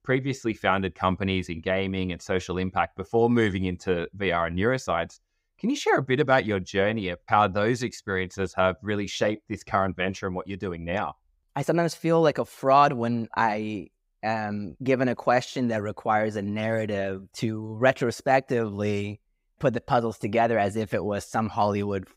previously founded companies in gaming and social impact before moving into VR and neuroscience. Can you share a bit about your journey of how those experiences have really shaped this current venture and what you're doing now? I sometimes feel like a fraud when I um, given a question that requires a narrative to retrospectively put the puzzles together as if it was some hollywood